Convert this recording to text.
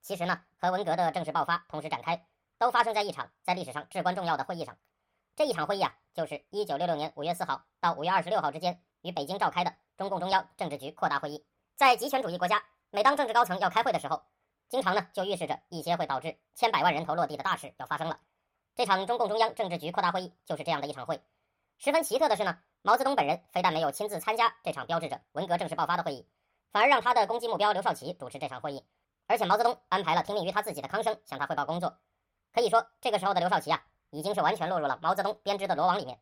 其实呢，和文革的正式爆发同时展开，都发生在一场在历史上至关重要的会议上。这一场会议啊，就是一九六六年五月四号到五月二十六号之间，与北京召开的中共中央政治局扩大会议。在集权主义国家，每当政治高层要开会的时候，经常呢，就预示着一些会导致千百万人头落地的大事要发生了。这场中共中央政治局扩大会议就是这样的一场会。十分奇特的是呢，毛泽东本人非但没有亲自参加这场标志着文革正式爆发的会议，反而让他的攻击目标刘少奇主持这场会议，而且毛泽东安排了听命于他自己的康生向他汇报工作。可以说，这个时候的刘少奇啊。已经是完全落入了毛泽东编织的罗网里面